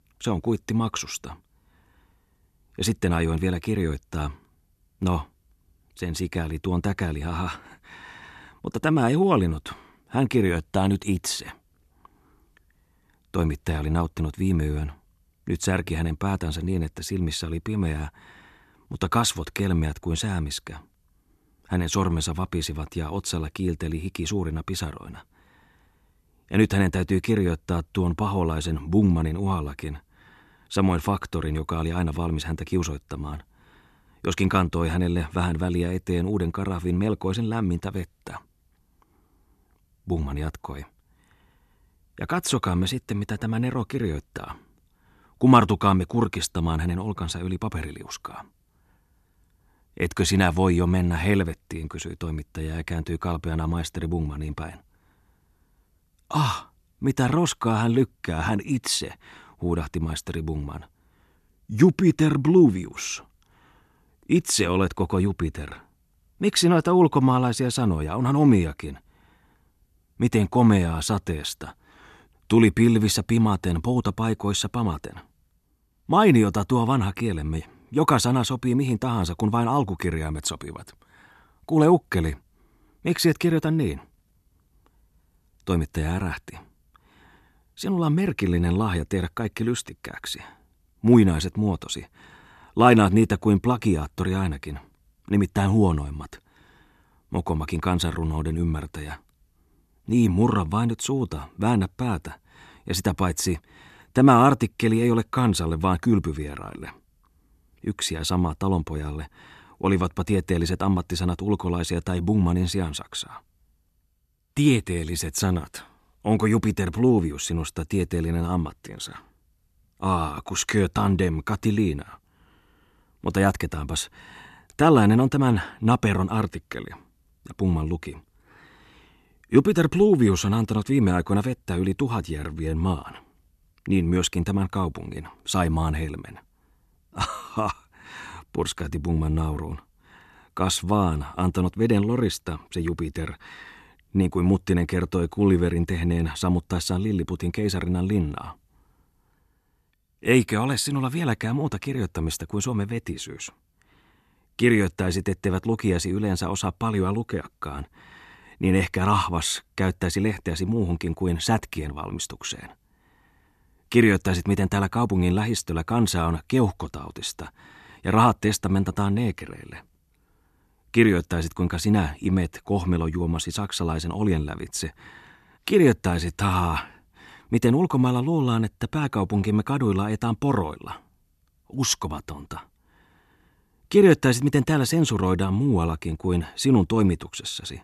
Se on kuitti maksusta. Ja sitten ajoin vielä kirjoittaa, no, sen sikäli tuon täkäli, haha. Mutta tämä ei huolinut. Hän kirjoittaa nyt itse. Toimittaja oli nauttinut viime yön. Nyt särki hänen päätänsä niin, että silmissä oli pimeää, mutta kasvot kelmeät kuin säämiskä. Hänen sormensa vapisivat ja otsalla kiilteli hiki suurina pisaroina. Ja nyt hänen täytyy kirjoittaa tuon paholaisen Bungmanin uhallakin, samoin faktorin, joka oli aina valmis häntä kiusoittamaan. Joskin kantoi hänelle vähän väliä eteen uuden karavin melkoisen lämmintä vettä. Bungman jatkoi. Ja katsokaamme sitten, mitä tämä Nero kirjoittaa. Kumartukaamme kurkistamaan hänen olkansa yli paperiliuskaa. Etkö sinä voi jo mennä helvettiin, kysyi toimittaja ja kääntyi kalpeana maisteri Bungmanin päin. Ah, mitä roskaa hän lykkää, hän itse, huudahti maisteri Bungman. Jupiter Bluvius. Itse olet koko Jupiter. Miksi noita ulkomaalaisia sanoja? Onhan omiakin. Miten komeaa sateesta. Tuli pilvissä pimaten, poutapaikoissa pamaten. Mainiota tuo vanha kielemme. Joka sana sopii mihin tahansa, kun vain alkukirjaimet sopivat. Kuule ukkeli, miksi et kirjoita niin? Toimittaja ärähti. Sinulla on merkillinen lahja tehdä kaikki lystikkääksi. Muinaiset muotosi. Lainaat niitä kuin plagiaattori ainakin. Nimittäin huonoimmat. Mokomakin kansanrunouden ymmärtäjä. Niin murra vain nyt suuta, väännä päätä. Ja sitä paitsi, tämä artikkeli ei ole kansalle, vaan kylpyvieraille. Yksi ja sama talonpojalle olivatpa tieteelliset ammattisanat ulkolaisia tai Bungmanin sijansaksaa. Tieteelliset sanat. Onko Jupiter Pluvius sinusta tieteellinen ammattinsa? Aa, kus tandem katilina. Mutta jatketaanpas. Tällainen on tämän Naperon artikkeli. Ja Pumman luki. Jupiter Pluvius on antanut viime aikoina vettä yli tuhat järvien maan. Niin myöskin tämän kaupungin, Saimaan helmen. Aha, purskaiti Pumman nauruun. Kas vaan, antanut veden lorista, se Jupiter, niin kuin Muttinen kertoi kulliverin tehneen sammuttaessaan Lilliputin keisarinan linnaa. Eikö ole sinulla vieläkään muuta kirjoittamista kuin suomen vetisyys? Kirjoittaisit, etteivät lukiasi yleensä osaa paljon lukeakkaan, niin ehkä rahvas käyttäisi lehteäsi muuhunkin kuin sätkien valmistukseen. Kirjoittaisit, miten täällä kaupungin lähistöllä kansa on keuhkotautista, ja rahat testamentataan neekereille. Kirjoittaisit, kuinka sinä imet kohmelojuomasi saksalaisen oljen lävitse. Kirjoittaisit, taa. miten ulkomailla luullaan, että pääkaupunkimme kaduilla etaan poroilla. Uskomatonta. Kirjoittaisit, miten täällä sensuroidaan muuallakin kuin sinun toimituksessasi.